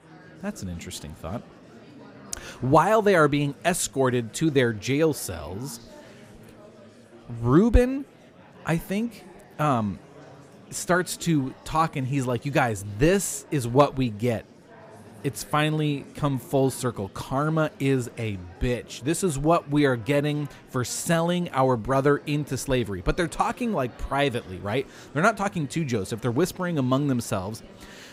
That's an interesting thought. While they are being escorted to their jail cells, Reuben, I think, um Starts to talk and he's like, You guys, this is what we get. It's finally come full circle. Karma is a bitch. This is what we are getting for selling our brother into slavery. But they're talking like privately, right? They're not talking to Joseph. They're whispering among themselves.